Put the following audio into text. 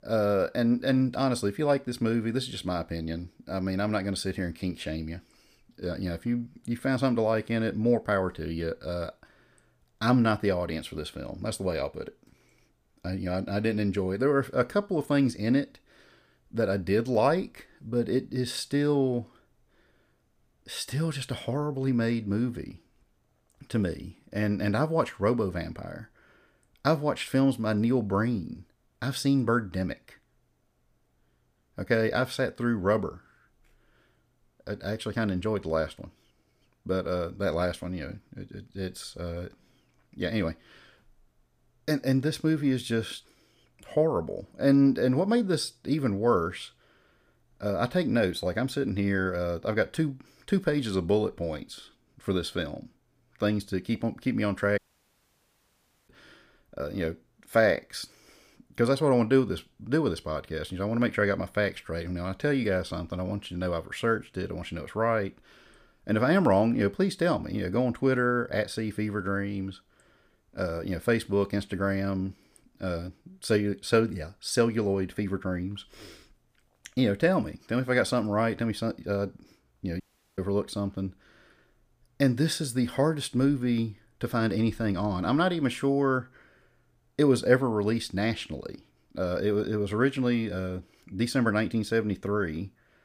and, and honestly, if you like this movie, this is just my opinion. I mean, I'm not going to sit here and kink shame you. Uh, you know, if you, you found something to like in it, more power to you. Uh, I'm not the audience for this film. That's the way I'll put it. Uh, you know, I, I didn't enjoy it. There were a couple of things in it that I did like, but it is still, still just a horribly made movie to me. And and I've watched Robo Vampire. I've watched films by Neil Breen. I've seen Bird Birdemic. Okay, I've sat through Rubber. I actually kind of enjoyed the last one, but, uh, that last one, you know, it, it, it's, uh, yeah, anyway, and, and this movie is just horrible, and, and what made this even worse, uh, I take notes, like, I'm sitting here, uh, I've got two, two pages of bullet points for this film, things to keep, on keep me on track, it, uh, you know, facts. Because that's what I want to do with this do with this podcast. You know, I want to make sure I got my facts straight. You know, I tell you guys something. I want you to know I've researched it. I want you to know it's right. And if I am wrong, you know, please tell me. You know, go on Twitter at Sea Fever Dreams. Uh, you know, Facebook, Instagram. Uh, so so yeah, celluloid Fever Dreams. You know, tell me. Tell me if I got something right. Tell me some, uh You know, overlooked something. And this is the hardest movie to find anything on. I'm not even sure. It was ever released nationally. Uh, it, it was originally uh, December